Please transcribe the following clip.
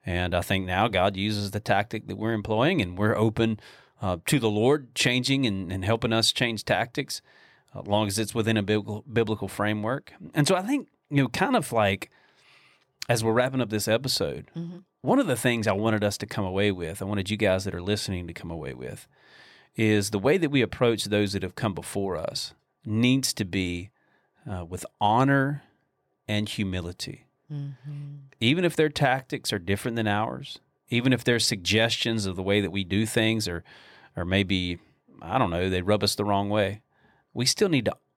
and I think now God uses the tactic that we're employing, and we're open uh, to the Lord changing and, and helping us change tactics as long as it's within a biblical, biblical framework. and so i think, you know, kind of like, as we're wrapping up this episode, mm-hmm. one of the things i wanted us to come away with, i wanted you guys that are listening to come away with, is the way that we approach those that have come before us needs to be uh, with honor and humility. Mm-hmm. even if their tactics are different than ours, even if their suggestions of the way that we do things or, or maybe, i don't know, they rub us the wrong way. We still need to